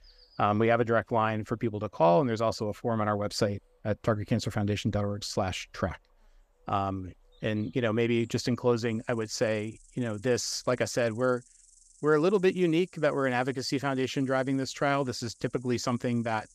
Um, we have a direct line for people to call, and there's also a form on our website at targetcancerfoundation.org slash track. Um, And you know, maybe just in closing, I would say, you know, this, like I said, we're we're a little bit unique that we're an advocacy foundation driving this trial. This is typically something that